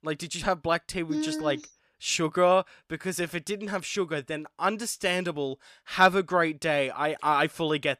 Like, did you have black tea with just like mm. sugar? Because if it didn't have sugar, then understandable. Have a great day. I I fully get